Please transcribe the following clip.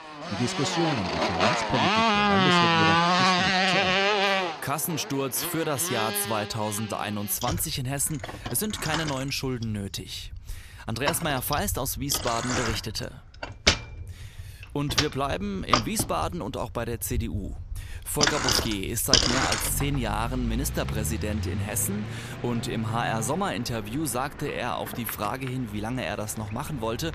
die Diskussion um die Finanzpolitik der Landesregierung ist nicht zu Ende. Kassensturz für das Jahr 2021 in Hessen. Es sind keine neuen Schulden nötig. Andreas Meyer-Feist aus Wiesbaden berichtete. Und wir bleiben in Wiesbaden und auch bei der CDU. Volker Bouffier ist seit mehr als zehn Jahren Ministerpräsident in Hessen und im HR-Sommer-Interview sagte er auf die Frage hin, wie lange er das noch machen wollte,